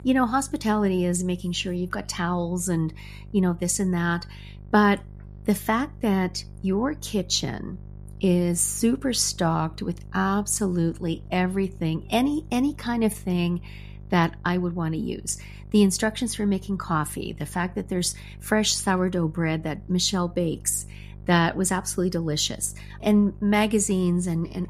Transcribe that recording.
you know hospitality is making sure you've got towels and you know this and that but the fact that your kitchen is super stocked with absolutely everything any any kind of thing that i would want to use the instructions for making coffee the fact that there's fresh sourdough bread that michelle bakes that was absolutely delicious and magazines and and